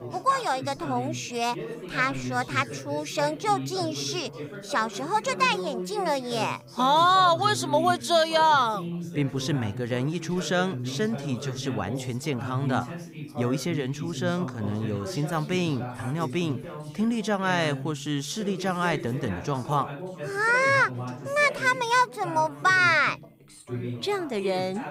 不过有一个同学，他说他出生就近视，小时候就戴眼镜了耶。啊，为什么会这样？并不是每个人一出生身体就是完全健康的，有一些人出生可能有心脏病、糖尿病、听力障碍或是视力障碍等等的状况。怎么办？这样的人